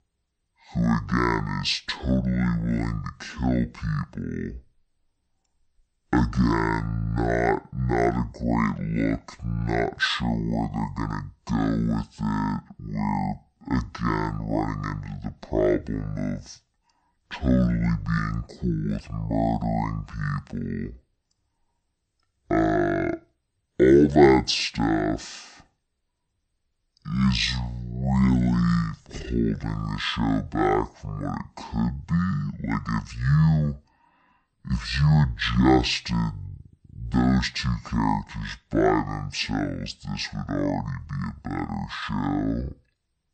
who again is totally willing to kill people. Again, not not a great look, not sure where they're gonna go with it. We're again running into the problem of totally being cool with murdering people. Uh all that stuff is really holding the show back from what it could be. Like if you if you adjusted those two characters by themselves this would already be a better show